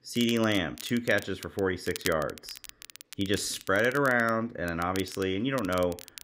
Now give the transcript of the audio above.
cd lamb two catches for 46 yards he just spread it around and then obviously and you don't know